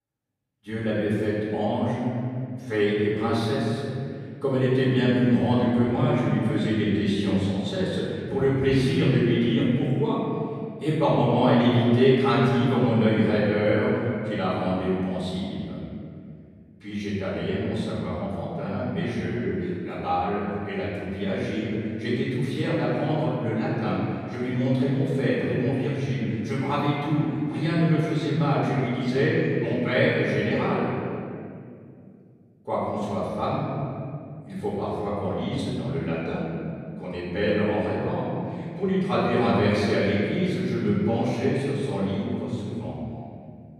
Dieu l'avait faite ange, fée et princesse. Comme elle était bien plus grande que moi, je lui faisais des questions sans cesse, pour le plaisir de lui dire pourquoi et par moments, elle évitait, craintive, mon œil rêveur qui la rendait pensive. Puis j'étalais mon savoir enfantin, mes jeux, la balle et la toupie agile. J'étais tout fier d'apprendre le latin. Je lui montrais mon Phèdre et mon Virgile. Je bravais tout, rien ne me faisait mal. Je lui disais, mon père est général. Quoi qu'on soit femme, il faut parfois qu'on lise dans le latin. Qu'on épelle en rêvant. Pour lui traduire un verset à l'église, je me penchais sur son livre souvent.